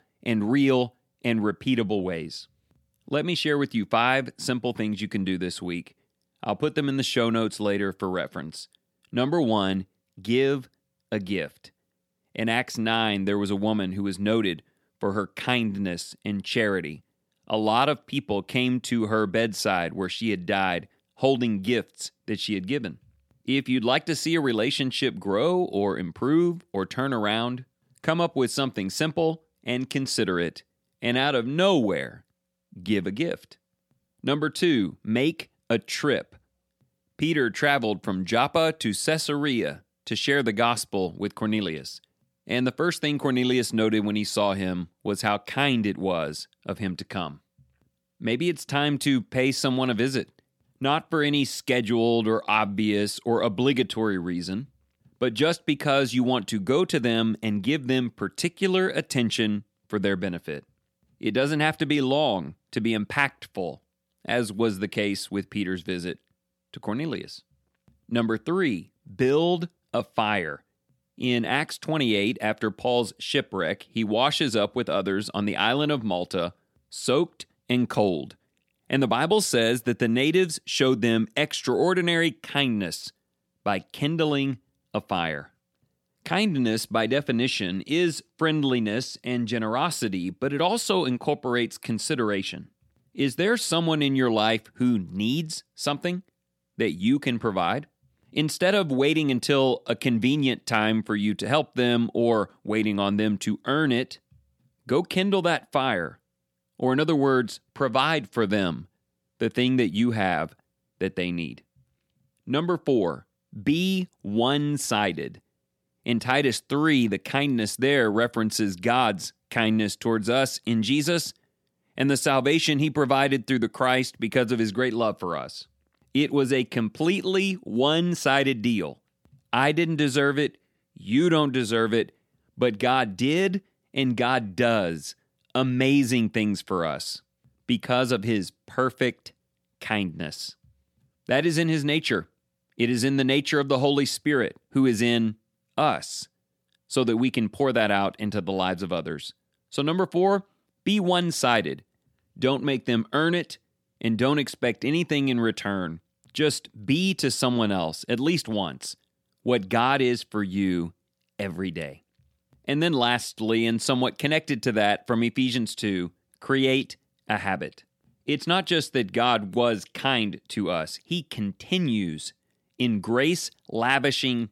and real and repeatable ways. Let me share with you five simple things you can do this week. I'll put them in the show notes later for reference. Number one, give a gift. In Acts 9, there was a woman who was noted. For her kindness and charity. A lot of people came to her bedside where she had died, holding gifts that she had given. If you'd like to see a relationship grow or improve or turn around, come up with something simple and considerate, and out of nowhere, give a gift. Number two, make a trip. Peter traveled from Joppa to Caesarea to share the gospel with Cornelius. And the first thing Cornelius noted when he saw him was how kind it was of him to come. Maybe it's time to pay someone a visit, not for any scheduled or obvious or obligatory reason, but just because you want to go to them and give them particular attention for their benefit. It doesn't have to be long to be impactful, as was the case with Peter's visit to Cornelius. Number three, build a fire. In Acts 28, after Paul's shipwreck, he washes up with others on the island of Malta, soaked and cold. And the Bible says that the natives showed them extraordinary kindness by kindling a fire. Kindness, by definition, is friendliness and generosity, but it also incorporates consideration. Is there someone in your life who needs something that you can provide? Instead of waiting until a convenient time for you to help them or waiting on them to earn it, go kindle that fire. Or, in other words, provide for them the thing that you have that they need. Number four, be one sided. In Titus 3, the kindness there references God's kindness towards us in Jesus and the salvation He provided through the Christ because of His great love for us. It was a completely one sided deal. I didn't deserve it. You don't deserve it. But God did and God does amazing things for us because of His perfect kindness. That is in His nature. It is in the nature of the Holy Spirit who is in us so that we can pour that out into the lives of others. So, number four, be one sided. Don't make them earn it. And don't expect anything in return. Just be to someone else, at least once, what God is for you every day. And then, lastly, and somewhat connected to that from Ephesians 2, create a habit. It's not just that God was kind to us, He continues in grace lavishing